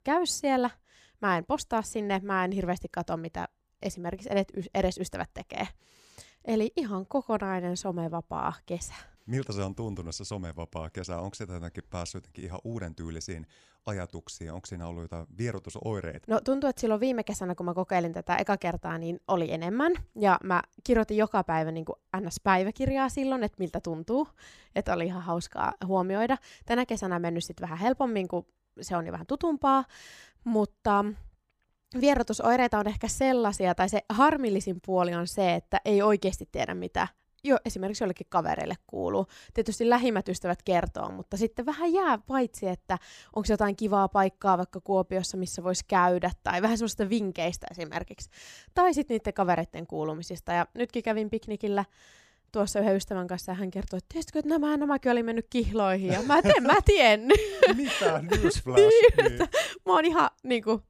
käy siellä, mä en postaa sinne, mä en hirveästi katso mitä esimerkiksi edes ystävät tekee. Eli ihan kokonainen somevapaa kesä miltä se on tuntunut se somevapaa kesä? Onko se jotenkin päässyt jotenkin ihan uuden tyylisiin ajatuksiin? Onko siinä ollut jotain vierotusoireita? No tuntuu, että silloin viime kesänä, kun mä kokeilin tätä eka kertaa, niin oli enemmän. Ja mä kirjoitin joka päivä niin NS-päiväkirjaa silloin, että miltä tuntuu. Että oli ihan hauskaa huomioida. Tänä kesänä on mennyt sitten vähän helpommin, kun se on jo vähän tutumpaa. Mutta... Vierotusoireita on ehkä sellaisia, tai se harmillisin puoli on se, että ei oikeasti tiedä, mitä Joo, esimerkiksi jollekin kavereille kuuluu. Tietysti lähimmät ystävät kertoo, mutta sitten vähän jää paitsi, että onko jotain kivaa paikkaa vaikka Kuopiossa, missä voisi käydä, tai vähän semmoista vinkeistä esimerkiksi. Tai sitten niiden kavereiden kuulumisista, ja nytkin kävin piknikillä, Tuossa yhden ystävän kanssa ja hän kertoi, että tietysti, nämä, nämäkin nämä olivat mennyt kihloihin. Ja mä en mä tiedän. Mitä? Newsflash. Mä oon ihan niin ku,